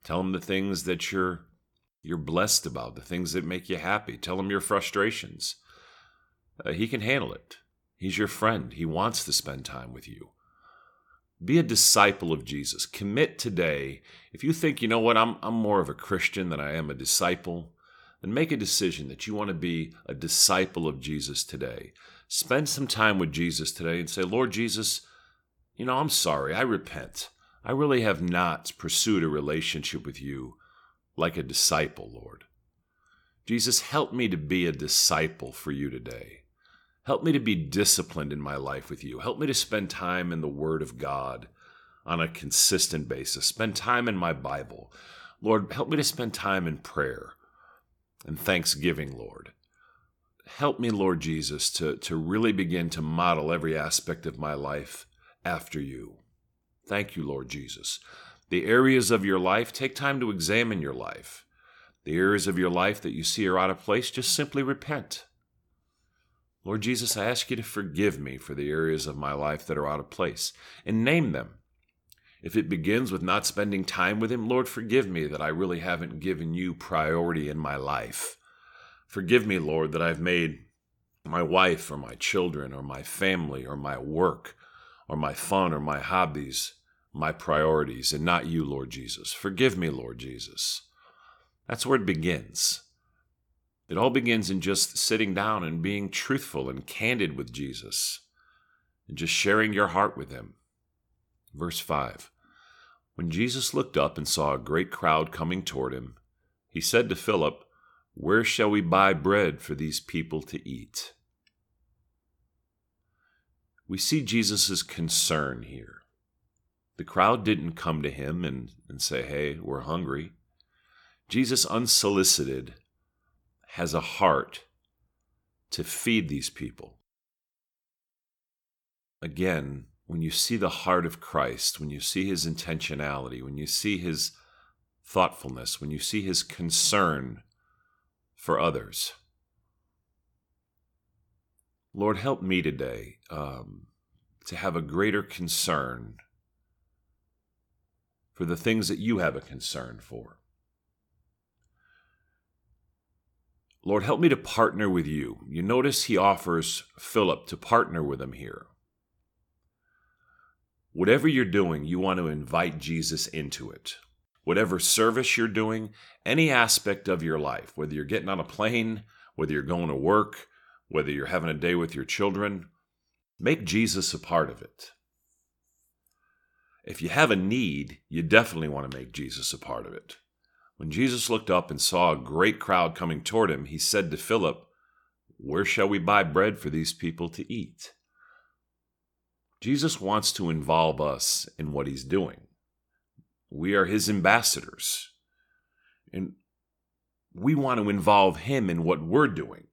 tell him the things that you're you're blessed about the things that make you happy. Tell him your frustrations. Uh, he can handle it. He's your friend. He wants to spend time with you. Be a disciple of Jesus. Commit today. If you think, you know what, I'm, I'm more of a Christian than I am a disciple, then make a decision that you want to be a disciple of Jesus today. Spend some time with Jesus today and say, Lord Jesus, you know, I'm sorry. I repent. I really have not pursued a relationship with you. Like a disciple, Lord. Jesus, help me to be a disciple for you today. Help me to be disciplined in my life with you. Help me to spend time in the Word of God on a consistent basis. Spend time in my Bible. Lord, help me to spend time in prayer and thanksgiving, Lord. Help me, Lord Jesus, to, to really begin to model every aspect of my life after you. Thank you, Lord Jesus. The areas of your life, take time to examine your life. The areas of your life that you see are out of place, just simply repent. Lord Jesus, I ask you to forgive me for the areas of my life that are out of place and name them. If it begins with not spending time with Him, Lord, forgive me that I really haven't given you priority in my life. Forgive me, Lord, that I've made my wife or my children or my family or my work or my fun or my hobbies. My priorities and not you, Lord Jesus. Forgive me, Lord Jesus. That's where it begins. It all begins in just sitting down and being truthful and candid with Jesus and just sharing your heart with him. Verse 5 When Jesus looked up and saw a great crowd coming toward him, he said to Philip, Where shall we buy bread for these people to eat? We see Jesus' concern here. The crowd didn't come to him and, and say, Hey, we're hungry. Jesus, unsolicited, has a heart to feed these people. Again, when you see the heart of Christ, when you see his intentionality, when you see his thoughtfulness, when you see his concern for others, Lord, help me today um, to have a greater concern. For the things that you have a concern for. Lord, help me to partner with you. You notice he offers Philip to partner with him here. Whatever you're doing, you want to invite Jesus into it. Whatever service you're doing, any aspect of your life, whether you're getting on a plane, whether you're going to work, whether you're having a day with your children, make Jesus a part of it. If you have a need, you definitely want to make Jesus a part of it. When Jesus looked up and saw a great crowd coming toward him, he said to Philip, Where shall we buy bread for these people to eat? Jesus wants to involve us in what he's doing. We are his ambassadors, and we want to involve him in what we're doing.